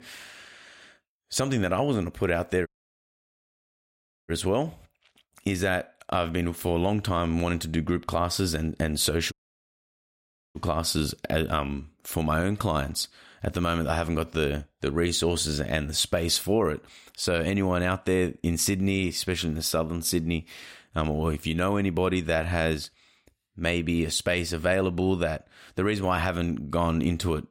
Something that I was not to put out there as well is that I've been for a long time wanting to do group classes and, and social classes at, um, for my own clients. At the moment, I haven't got the, the resources and the space for it. So anyone out there in Sydney, especially in the southern Sydney, um, or if you know anybody that has maybe a space available that the reason why I haven't gone into it,